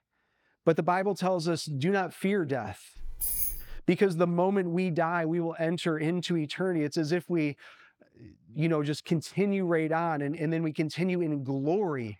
but the Bible tells us do not fear death because the moment we die, we will enter into eternity. It's as if we, you know, just continue right on and, and then we continue in glory.